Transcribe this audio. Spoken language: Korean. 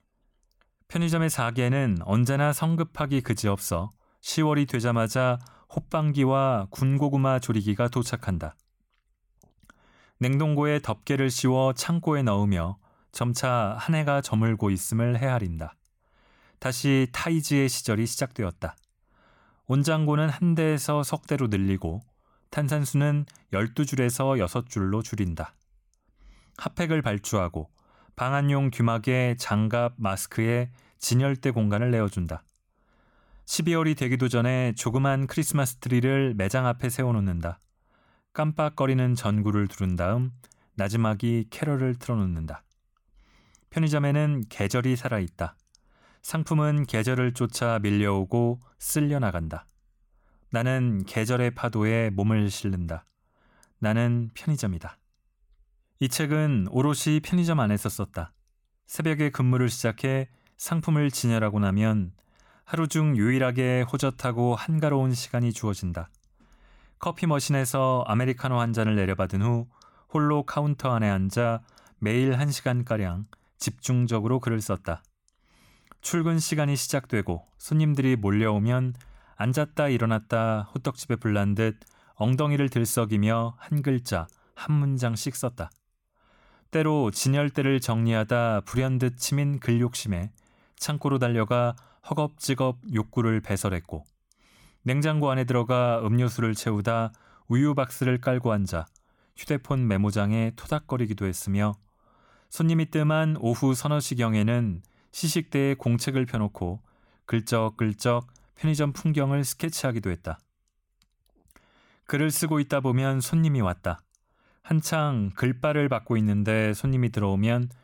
편의점의 4개는 언제나 성급하기 그지 없어 10월이 되자마자 호빵기와 군고구마 조리기가 도착한다. 냉동고에 덮개를 씌워 창고에 넣으며 점차 한 해가 저물고 있음을 헤아린다. 다시 타이즈의 시절이 시작되었다. 온장고는 한 대에서 석대로 늘리고 탄산수는 12줄에서 6줄로 줄인다. 핫팩을 발주하고 방안용 규막에 장갑, 마스크에 진열대 공간을 내어준다. 12월이 되기도 전에 조그만 크리스마스트리를 매장 앞에 세워놓는다. 깜빡거리는 전구를 두른 다음, 마지막이 캐럴을 틀어놓는다. 편의점에는 계절이 살아있다. 상품은 계절을 쫓아 밀려오고 쓸려나간다. 나는 계절의 파도에 몸을 실른다. 나는 편의점이다. 이 책은 오롯이 편의점 안에서 썼다. 새벽에 근무를 시작해 상품을 진열하고 나면 하루 중 유일하게 호젓하고 한가로운 시간이 주어진다. 커피머신에서 아메리카노 한 잔을 내려받은 후 홀로 카운터 안에 앉아 매일 한 시간가량 집중적으로 글을 썼다. 출근 시간이 시작되고 손님들이 몰려오면 앉았다 일어났다 호떡집에 불난듯 엉덩이를 들썩이며 한 글자, 한 문장씩 썼다. 때로 진열대를 정리하다 불현듯 치민 글 욕심에 창고로 달려가 허겁지겁 욕구를 배설했고 냉장고 안에 들어가 음료수를 채우다 우유박스를 깔고 앉아 휴대폰 메모장에 토닥거리기도 했으며 손님이 뜸한 오후 서너 시경에는 시식대에 공책을 펴놓고 글쩍글쩍 글쩍 편의점 풍경을 스케치하기도 했다. 글을 쓰고 있다 보면 손님이 왔다. 한창 글발을 받고 있는데 손님이 들어오면